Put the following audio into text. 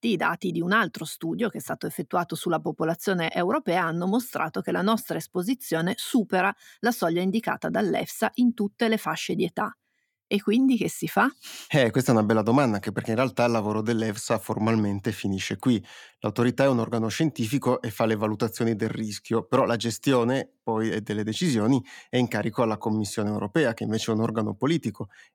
i dati di un altro studio che è stato effettuato sulla popolazione europea hanno mostrato che la nostra esposizione supera la soglia indicata dall'EFSA in tutte le fasce di età. E quindi che si fa? Eh questa è una bella domanda anche perché in realtà il lavoro dell'EFSA formalmente finisce qui. L'autorità è un organo scientifico e fa le valutazioni del rischio però la gestione poi delle decisioni è in carico alla Commissione Europea che invece è un organo politico